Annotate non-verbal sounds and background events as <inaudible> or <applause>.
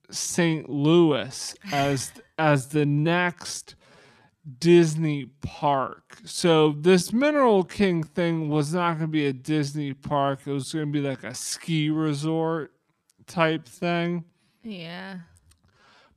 st louis as <laughs> as the next disney park so this mineral king thing was not going to be a disney park it was going to be like a ski resort type thing. yeah.